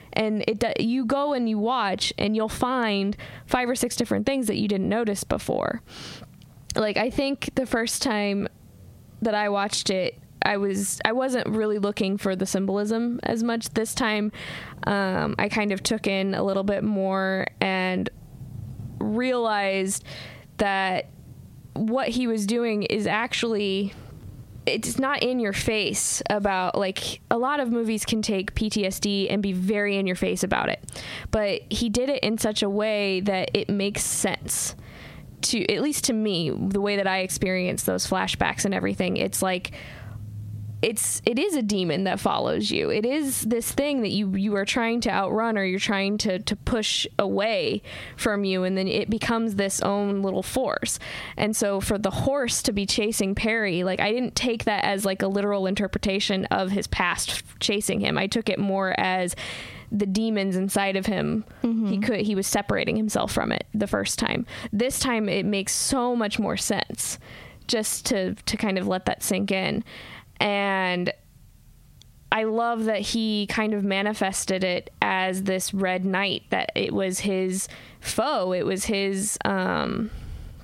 and it do- you go and you watch and you'll find five or six different things that you didn't notice before like i think the first time that i watched it i was i wasn't really looking for the symbolism as much this time um, i kind of took in a little bit more and realized that what he was doing is actually it's not in your face about like a lot of movies can take ptsd and be very in your face about it but he did it in such a way that it makes sense to at least to me the way that i experience those flashbacks and everything it's like it's it is a demon that follows you it is this thing that you you are trying to outrun or you're trying to to push away from you and then it becomes this own little force and so for the horse to be chasing Perry, like I didn't take that as like a literal interpretation of his past chasing him. I took it more as the demons inside of him. Mm-hmm. He could he was separating himself from it the first time. This time it makes so much more sense. Just to to kind of let that sink in. And I love that he kind of manifested it as this red knight that it was his foe, it was his um